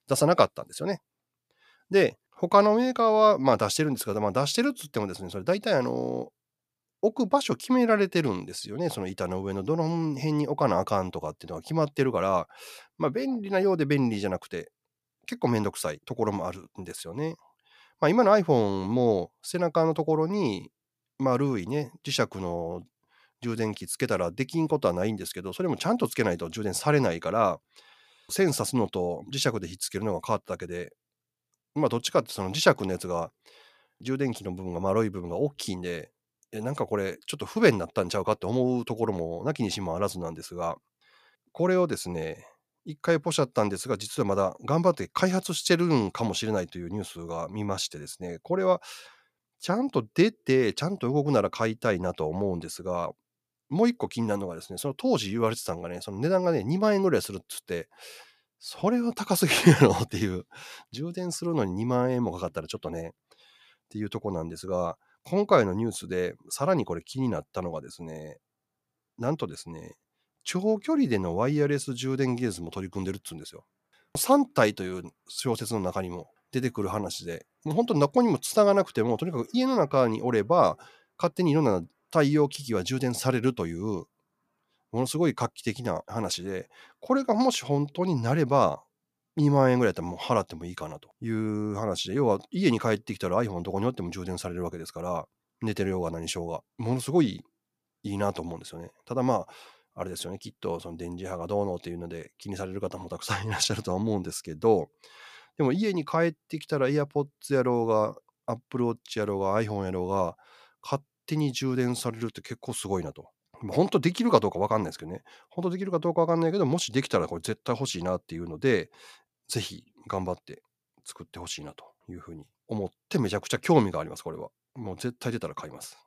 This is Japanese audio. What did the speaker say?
出さなかったんですよね。で、他のメーカーはまあ出してるんですけど、まあ、出してるっつってもですね、それ大体あの、置く場所決められてるんですよね、その板の上のどの辺に置かなあかんとかっていうのが決まってるから、まあ、便利なようで便利じゃなくて、結構めんどくさいところもあるんですよね、まあ、今の iPhone も背中のところに丸い、ね、磁石の充電器つけたらできんことはないんですけどそれもちゃんとつけないと充電されないから線サすのと磁石でひっつけるのが変わっただけでどっちかってその磁石のやつが充電器の部分が丸い部分が大きいんでいなんかこれちょっと不便になったんちゃうかって思うところもなきにしもあらずなんですがこれをですね一回ポシャったんですが、実はまだ頑張って開発してるんかもしれないというニュースが見ましてですね、これはちゃんと出て、ちゃんと動くなら買いたいなと思うんですが、もう一個気になるのがですね、その当時言われてたのがね、その値段がね、2万円ぐらいするっつって、それは高すぎるのっていう、充電するのに2万円もかかったらちょっとね、っていうとこなんですが、今回のニュースでさらにこれ気になったのがですね、なんとですね、長距離でのワイヤレス充電技術も取り組んでるっつうんですよ。3体という小説の中にも出てくる話で、もう本当にどこにも伝わな,なくても、とにかく家の中におれば、勝手にいろんな太陽機器は充電されるという、ものすごい画期的な話で、これがもし本当になれば、2万円ぐらいだったらもう払ってもいいかなという話で、要は家に帰ってきたら iPhone どこにおっても充電されるわけですから、寝てるようが何しようが、ものすごいいいなと思うんですよね。ただまあ、あれですよねきっとその電磁波がどうのっていうので気にされる方もたくさんいらっしゃるとは思うんですけどでも家に帰ってきたらイヤポッツやろうがアップルウォッチやろうが iPhone やろうが勝手に充電されるって結構すごいなと本当できるかどうか分かんないですけどね本当できるかどうか分かんないけどもしできたらこれ絶対欲しいなっていうので是非頑張って作ってほしいなというふうに思ってめちゃくちゃ興味がありますこれはもう絶対出たら買います